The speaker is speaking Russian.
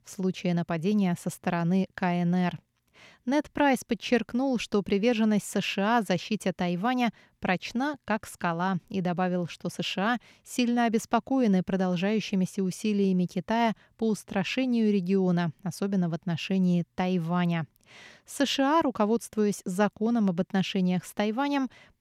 в случае нападения со стороны КНР. Нед Прайс подчеркнул, что приверженность США защите Тайваня прочна, как скала, и добавил, что США сильно обеспокоены продолжающимися усилиями Китая по устрашению региона, особенно в отношении Тайваня. США, руководствуясь законом об отношениях с Тайванем,